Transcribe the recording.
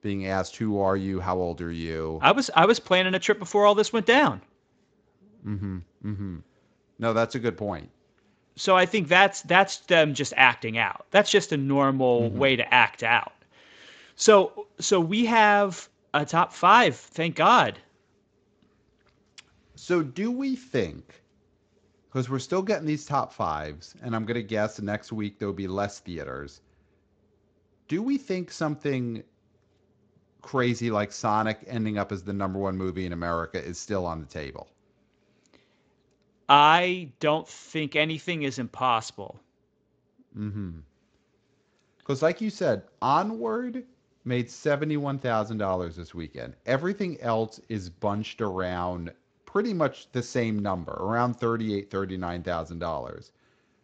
being asked who are you how old are you i was i was planning a trip before all this went down mm-hmm mm-hmm no that's a good point so i think that's that's them just acting out that's just a normal mm-hmm. way to act out so so we have a top five thank god so do we think Cause we're still getting these top fives, and I'm gonna guess next week there'll be less theaters. Do we think something crazy like Sonic ending up as the number one movie in America is still on the table? I don't think anything is impossible. hmm Cause like you said, Onward made seventy one thousand dollars this weekend. Everything else is bunched around Pretty much the same number, around $38,000,